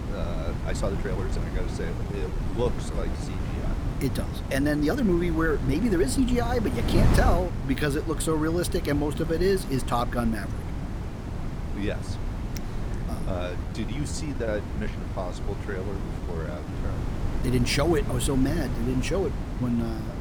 I saw the trailers, and I got to say, it looks like CGI. It does, and then the other movie where maybe there is CGI, but you can't tell because it looks so realistic, and most of it is is Top Gun: Maverick. Yes. Uh, uh, did you see that Mission Impossible trailer before Avatar? They didn't show it. I was so mad they didn't show it when